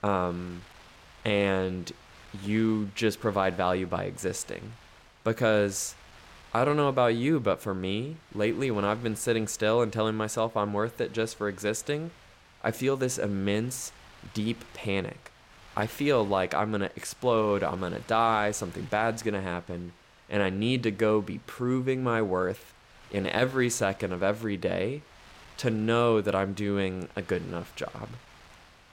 um, and you just provide value by existing. Because I don't know about you, but for me lately, when I've been sitting still and telling myself I'm worth it just for existing, I feel this immense, deep panic. I feel like I'm gonna explode. I'm gonna die. Something bad's gonna happen and i need to go be proving my worth in every second of every day to know that i'm doing a good enough job.